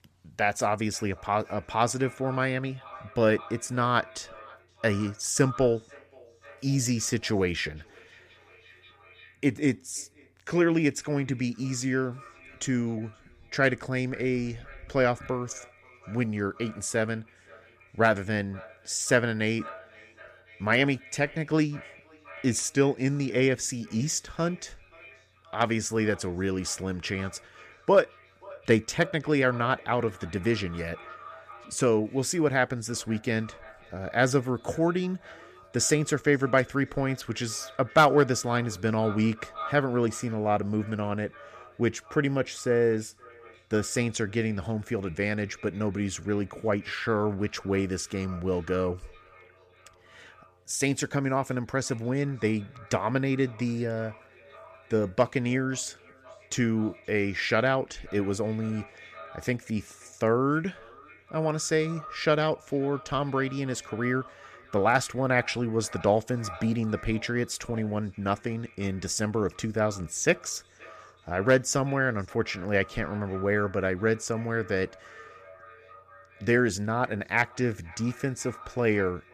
that's obviously a, po- a positive for Miami. But it's not a simple, easy situation. It, it's clearly it's going to be easier to try to claim a playoff berth when you're eight and seven rather than seven and eight. Miami technically is still in the AFC East hunt. Obviously, that's a really slim chance, but they technically are not out of the division yet. So we'll see what happens this weekend. Uh, as of recording, the Saints are favored by three points, which is about where this line has been all week. Haven't really seen a lot of movement on it, which pretty much says the Saints are getting the home field advantage, but nobody's really quite sure which way this game will go. Saints are coming off an impressive win. They dominated the. Uh, the Buccaneers to a shutout. It was only, I think, the third, I want to say, shutout for Tom Brady in his career. The last one actually was the Dolphins beating the Patriots 21 nothing in December of 2006. I read somewhere, and unfortunately I can't remember where, but I read somewhere that there is not an active defensive player